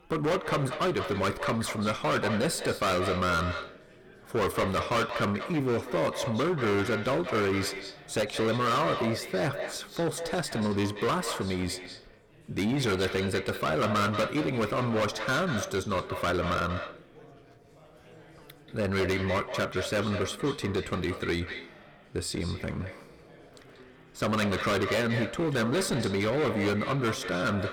but what comes out of the mouth comes from the heart and this defiles a man for from the heart come evil thoughts murders adulteries sexual immoralities thefts false testimonies blasphemies these are the things that defile a man but eating with unwashed hands does not defile a man then we read mark chapter 7 verse 14 to 23 the same thing Summoning the crowd again, he told them, Listen to me, all of you, and understand.